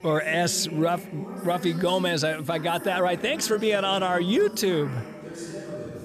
Or S. Ruff, Ruffy Gomez, if I got that right. Thanks for being on our YouTube